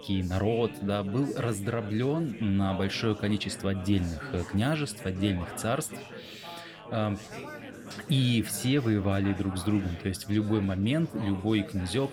народ да, был раздроблен на большое количество отдельных княжеств, отдельных царств. И все воевали друг с другом. То есть в любой момент любой